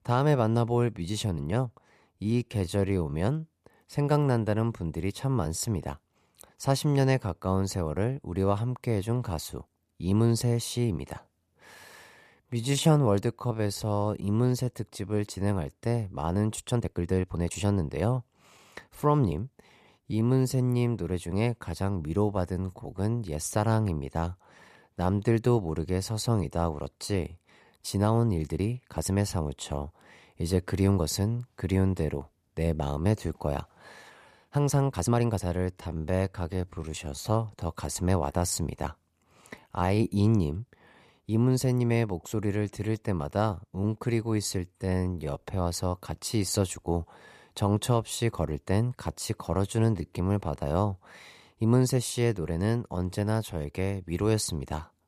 다음에 만나볼 뮤지션은요. 이 계절이 오면 생각난다는 분들이 참 많습니다. 40년에 가까운 세월을 우리와 함께해준 가수, 이문세 씨입니다. 뮤지션 월드컵에서 이문세 특집을 진행할 때 많은 추천 댓글들 보내주셨는데요. From님, 이문세님 노래 중에 가장 위로받은 곡은 옛사랑입니다. 남들도 모르게 서성이다 울었지. 지나온 일들이 가슴에 사무쳐. 이제 그리운 것은 그리운대로. 내 마음에 들 거야. 항상 가슴 아린 가사를 담백하게 부르셔서 더 가슴에 와닿습니다. 아이, 이님. 이문세님의 목소리를 들을 때마다 웅크리고 있을 땐 옆에 와서 같이 있어주고 정처 없이 걸을 땐 같이 걸어주는 느낌을 받아요. 이문세 씨의 노래는 언제나 저에게 위로였습니다.